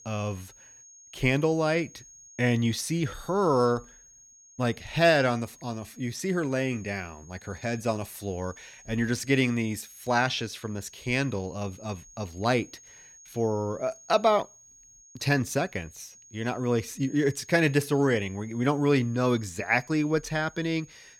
of candlelight and you see her like head on the on the you see her laying down like her head's on the floor and you're just getting these flashes from this candle of of of light for uh, about 10 seconds you're not really you're, it's kind of disorienting we, we don't really know exactly what's happening